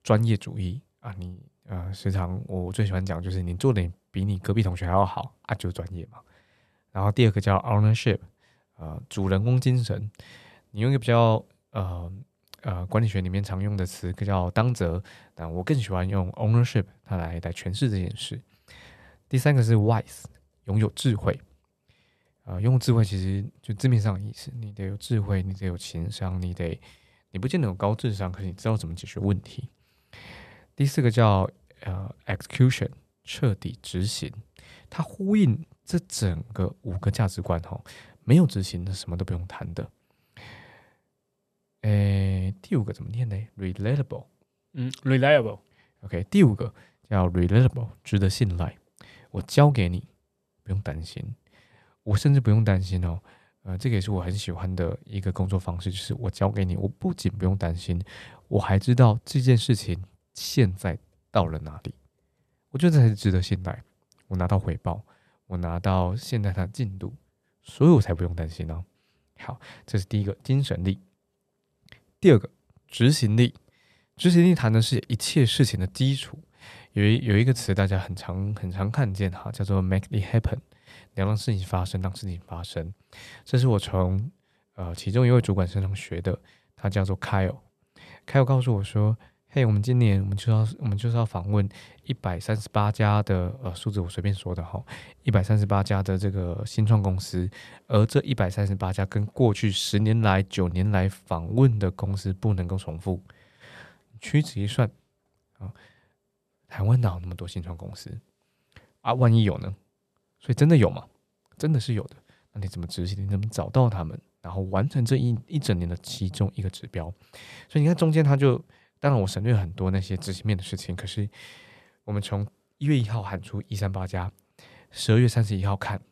专业主义啊，你呃时常我最喜欢讲就是你做的比你隔壁同学还要好啊，就专业嘛。然后第二个叫 ownership，呃，主人公精神。你用一个比较呃呃管理学里面常用的词叫当责，但我更喜欢用 ownership。他来来诠释这件事。第三个是 wise，拥有智慧。呃，拥有智慧其实就字面上的意思，你得有智慧，你得有情商，你得你不见得有高智商，可是你知道怎么解决问题。第四个叫呃 execution，彻底执行。它呼应这整个五个价值观哦，没有执行的什么都不用谈的。诶，第五个怎么念呢？reliable，嗯，reliable。OK，第五个。叫 reliable，值得信赖。我交给你，不用担心。我甚至不用担心哦。呃，这个也是我很喜欢的一个工作方式，就是我交给你，我不仅不用担心，我还知道这件事情现在到了哪里。我觉得才是值得信赖。我拿到回报，我拿到现在的进度，所以我才不用担心呢、哦。好，这是第一个精神力。第二个执行力，执行力谈的是一切事情的基础。有有一个词大家很常很常看见哈，叫做 make it happen，你要让事情发生，让事情发生。这是我从呃其中一位主管身上学的，他叫做 Kyle，Kyle Kyle 告诉我说：“嘿，我们今年我们就要我们就是要访问一百三十八家的呃数字，我随便说的哈，一百三十八家的这个新创公司，而这一百三十八家跟过去十年来九年来访问的公司不能够重复。屈指一算，啊、嗯。”台湾哪有那么多新创公司啊？万一有呢？所以真的有吗？真的是有的。那你怎么执行？你怎么找到他们？然后完成这一一整年的其中一个指标？所以你看中间，他就当然我省略很多那些执行面的事情。可是我们从一月一号喊出一三八加，十二月三十一号看